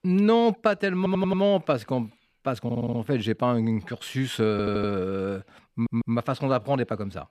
Non, pas tellement, parce qu'en parce qu'en fait, je n'ai pas un une cursus, euh, ma façon d'apprendre n'est pas comme ça.